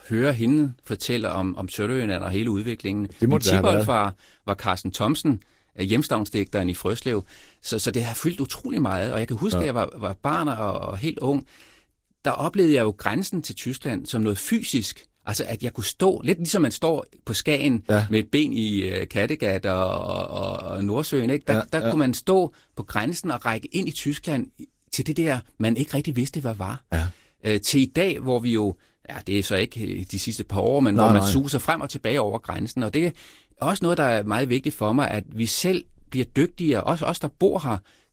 høre hende fortælle om, om Sønderjylland og hele udviklingen. Min tiboldfar var Carsten Thompson, hjemstavnsdirektoren i Frøslev, så, så det har fyldt utrolig meget, og jeg kan huske, ja. at jeg var, var barn og, og helt ung, der oplevede jeg jo grænsen til Tyskland som noget fysisk, altså at jeg kunne stå lidt ligesom man står på skagen ja. med et ben i Kattegat og, og, og Nordsøen, ikke? Der, ja, ja. der kunne man stå på grænsen og række ind i Tyskland til det der, man ikke rigtig vidste, hvad var. Ja. Æ, til i dag, hvor vi jo, ja, det er så ikke de sidste par år, men nej, hvor man nej. suser frem og tilbage over grænsen, og det er også noget, der er meget vigtigt for mig, at vi selv bliver dygtigere, også os, der bor her,